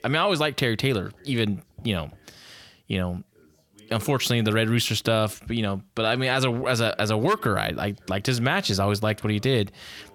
I mean, I always liked Terry Taylor, even, you know, you know. Unfortunately, the Red Rooster stuff, but, you know. But I mean, as a as a as a worker, I, I liked his matches. I always liked what he did,